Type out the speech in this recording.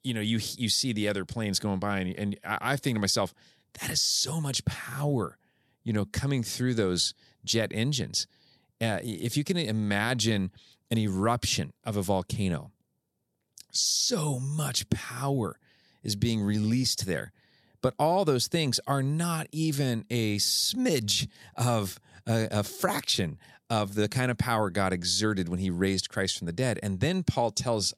you know you you see the other planes going by, and, and I think to myself, that is so much power, you know, coming through those jet engines. Uh, if you can imagine an eruption of a volcano, so much power is being released there but all those things are not even a smidge of a, a fraction of the kind of power god exerted when he raised christ from the dead and then paul tells